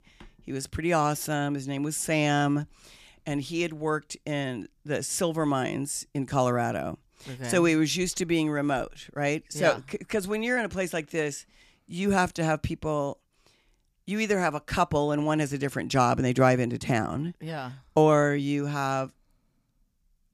He was pretty awesome. His name was Sam. And he had worked in the silver mines in Colorado. Okay. So he was used to being remote, right? So, because yeah. c- when you're in a place like this, you have to have people, you either have a couple and one has a different job and they drive into town. Yeah. Or you have